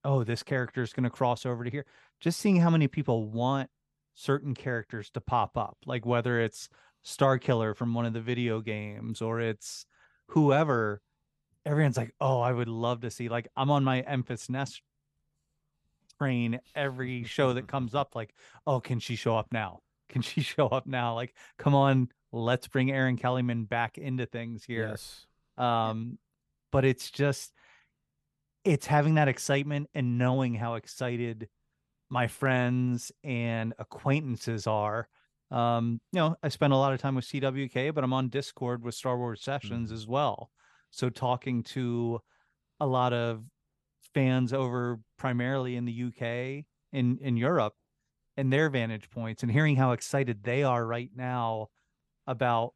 oh, this character is going to cross over to here. Just seeing how many people want. Certain characters to pop up, like whether it's Star Killer from one of the video games, or it's whoever. Everyone's like, "Oh, I would love to see!" Like, I'm on my Emphis Nest train every show that comes up. Like, "Oh, can she show up now? Can she show up now? Like, come on, let's bring Aaron Kellyman back into things here." Yes. Um, but it's just, it's having that excitement and knowing how excited my friends and acquaintances are. Um, you know, I spend a lot of time with CWK, but I'm on Discord with Star Wars sessions mm-hmm. as well. So talking to a lot of fans over primarily in the UK, in in Europe and their vantage points and hearing how excited they are right now about